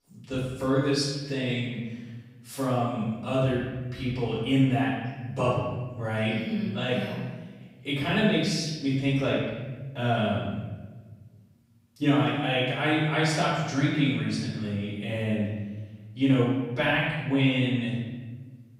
the furthest thing from other people in that bubble, right? Mm-hmm. Like yeah. it kind of makes me think like, um you know, I, I I I stopped drinking recently and, you know, back when